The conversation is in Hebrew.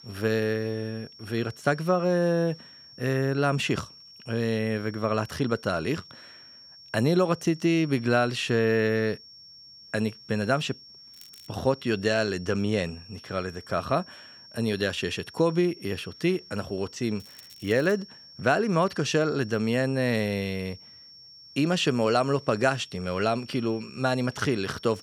ו... והיא רצתה כבר uh, uh, להמשיך uh, וכבר להתחיל בתהליך. אני לא רציתי בגלל שאני בן אדם שפחות יודע לדמיין, נקרא לזה ככה. אני יודע שיש את קובי, יש אותי, אנחנו רוצים ילד, והיה לי מאוד קשה לדמיין... Uh, אימא שמעולם לא פגשתי, מעולם כאילו, מה אני מתחיל, לכתוב